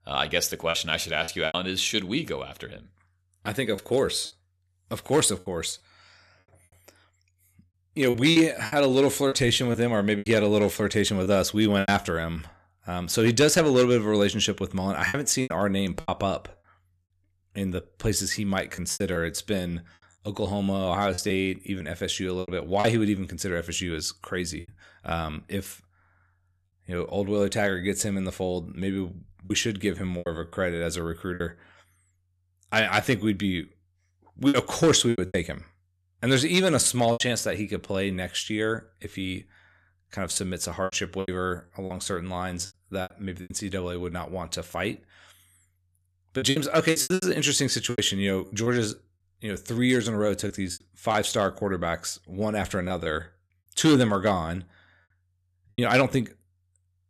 Uh, I guess the question I should ask you, Alan, is should we go after him? I think, of course. Of course, of course. You know, we had a little flirtation with him, or maybe he had a little flirtation with us. We went after him. Um, so he does have a little bit of a relationship with Mullen. I haven't seen our name pop up in the places he might consider. It's been Oklahoma, Ohio State, even FSU a little bit. Why he would even consider FSU is crazy. Um, if you know Old Willie Tagger gets him in the fold, maybe we should give him more of a credit as a recruiter. I, I think we'd be, we, of course we would take him, and there's even a small chance that he could play next year if he kind of submits a hardship waiver along certain lines that maybe the NCAA would not want to fight. But James, okay, so this is an interesting situation. You know, Georgia's you know three years in a row took these five star quarterbacks one after another. Two of them are gone. You know, i don't think